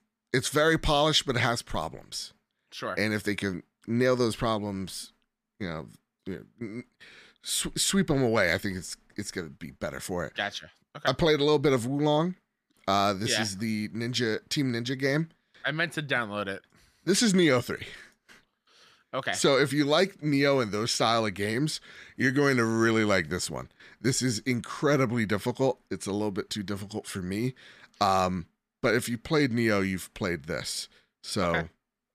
it's very polished but it has problems sure and if they can nail those problems you know, you know su- sweep them away i think it's it's gonna be better for it gotcha okay i played a little bit of wulong uh this yeah. is the ninja team ninja game i meant to download it this is neo 3 Okay. So if you like Neo and those style of games, you're going to really like this one. This is incredibly difficult. It's a little bit too difficult for me. Um, but if you played Neo, you've played this. So okay.